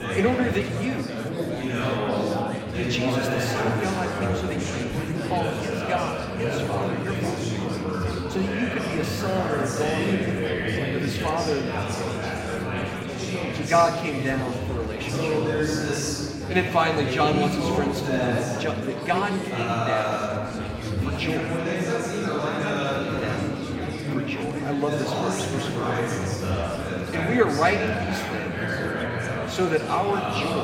in order that you, you know, Jesus, the Son of God, came so that you could call his God, his Father, your Father. So that you could be a son or a daughter of his father in heaven. So God came down for relationship. And then finally, John wants his friends to know that God came down for joy. God came down for joy. I love this verse, verse four. And we are writing these things so that our